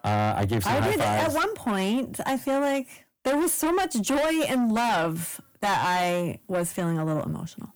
I gave some I high I did. Fives. At one point, I feel like there was so much joy and love that I was feeling a little emotional.